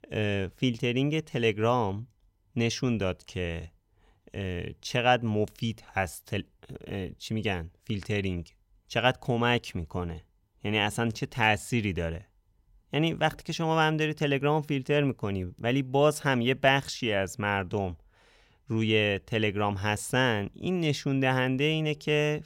فیلترینگ تلگرام نشون داد که چقدر مفید هست چی میگن فیلترینگ چقدر کمک میکنه یعنی اصلا چه تأثیری داره یعنی وقتی که شما هم داری تلگرام فیلتر میکنی ولی باز هم یه بخشی از مردم روی تلگرام هستن این نشون دهنده اینه